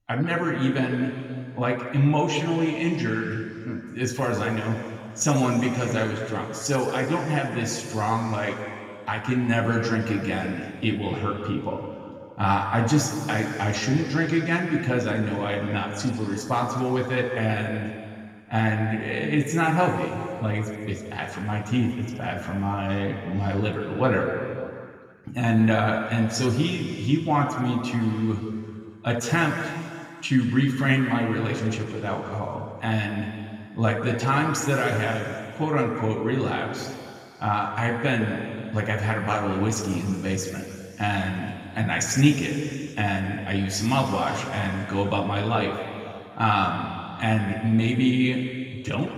I've never even, like, emotionally injured, as far as I know, someone because I was drunk. So I don't have this strong like I can never drink again. It will hurt people. Uh, I just I I shouldn't drink again because I know I'm not super responsible with it, and and it's not healthy. Like it's it's bad for my teeth, it's bad for my my liver, or whatever. And uh, and so he he wants me to attempt to reframe my relationship with alcohol. And like the times that I have quote unquote relapsed, uh, I've been like I've had a bottle of whiskey in the basement, and and I sneak it, and I use some mouthwash and go about my life, um, and maybe. Don't